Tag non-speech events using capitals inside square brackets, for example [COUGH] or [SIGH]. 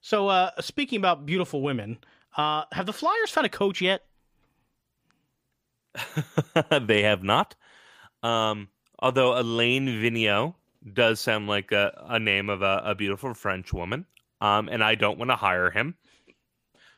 so uh, speaking about beautiful women uh, have the flyers found a coach yet [LAUGHS] they have not um, although elaine vigneault does sound like a, a name of a, a beautiful french woman um, and I don't want to hire him,